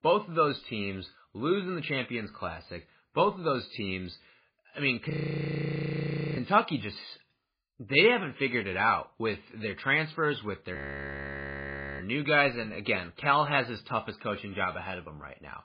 both of those teams losing the champions classic both of those teams i mean kentucky just they haven't figured it out with their transfers with their new guys and again cal has his toughest coaching job ahead of him right now